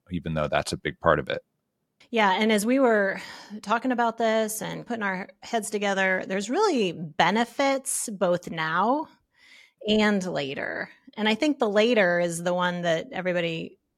even though that's a big part of it. Yeah. And as we were talking about this and putting our heads together, there's really benefits both now and later. And I think the later is the one that everybody